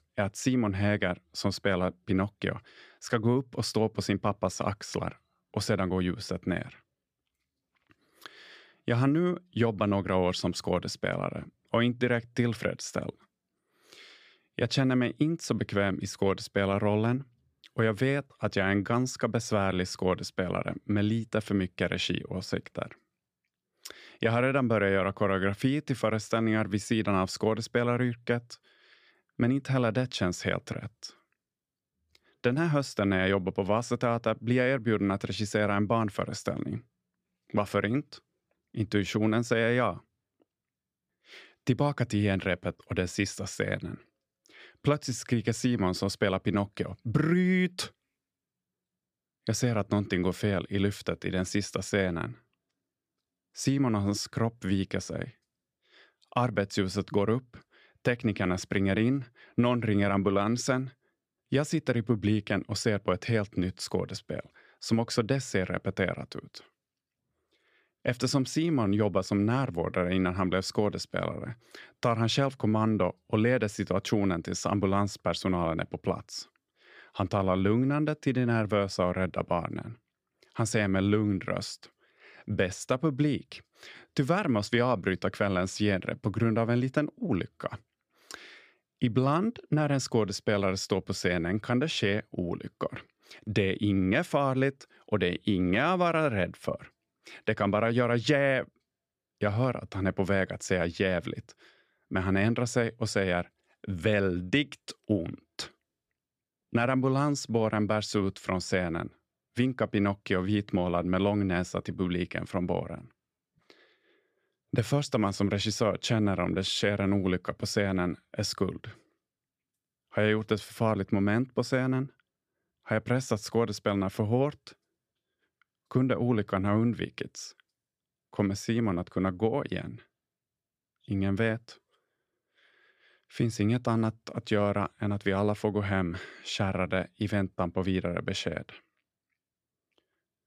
är att Simon Häger, som spelar Pinocchio, ska gå upp och stå på sin pappas axlar och sedan går ljuset ner. Jag har nu jobbat några år som skådespelare och inte direkt tillfredsställ. Jag känner mig inte så bekväm i skådespelarrollen och jag vet att jag är en ganska besvärlig skådespelare med lite för mycket regiåsikter. Jag har redan börjat göra koreografi till föreställningar vid sidan av skådespelaryrket, men inte heller det känns helt rätt. Den här hösten när jag jobbar på Vasateatern blir jag erbjuden att regissera en barnföreställning. Varför inte? Intuitionen säger ja. Tillbaka till genrepet och den sista scenen. Plötsligt skriker Simon som spelar Pinocchio. Bryt! Jag ser att någonting går fel i lyftet i den sista scenen. Simon och hans kropp viker sig. Arbetsljuset går upp. Teknikerna springer in. Någon ringer ambulansen. Jag sitter i publiken och ser på ett helt nytt skådespel, som också desser repeterat ut. Eftersom Simon jobbade som närvårdare innan han blev skådespelare tar han själv kommando och leder situationen tills ambulanspersonalen är på plats. Han talar lugnande till de nervösa och rädda barnen. Han säger med lugn röst. Bästa publik. Tyvärr måste vi avbryta kvällens genre på grund av en liten olycka. Ibland när en skådespelare står på scenen kan det ske olyckor. Det är inget farligt och det är inget att vara rädd för. Det kan bara göra jäv... Jag hör att han är på väg att säga jävligt. Men han ändrar sig och säger VÄLDIGT ont. När ambulansbåren bärs ut från scenen vinkar Pinocchio vitmålad med långnäsa till publiken från båren. Det första man som regissör känner om det sker en olycka på scenen är skuld. Har jag gjort ett för farligt moment på scenen? Har jag pressat skådespelarna för hårt? Kunde olyckan ha undvikits? Kommer Simon att kunna gå igen? Ingen vet. Finns inget annat att göra än att vi alla får gå hem kärrade, i väntan på vidare besked.